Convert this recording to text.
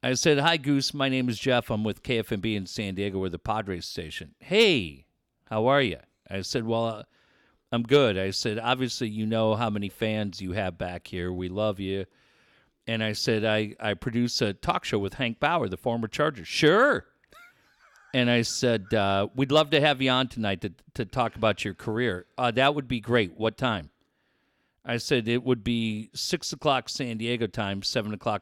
I said, "Hi Goose, my name is Jeff. I'm with KFMB in San Diego, with the Padres station." "Hey, how are you?" I said, "Well, I'm good." I said, "Obviously, you know how many fans you have back here. We love you." And I said, I, I produce a talk show with Hank Bauer, the former Charger. Sure. And I said, uh, we'd love to have you on tonight to to talk about your career. Uh, that would be great. What time? I said, it would be 6 o'clock San Diego time, 7